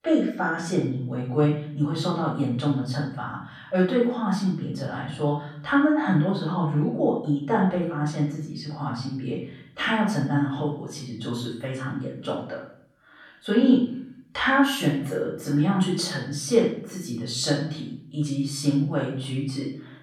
被发现你违规，你会受到严重的惩罚。而对跨性别者来说，他们很多时候如果一旦被发现自己是跨性别，他要承担的后果其实就是非常严重的。所以，他选择怎么样去呈现自己的身体。以及行为举止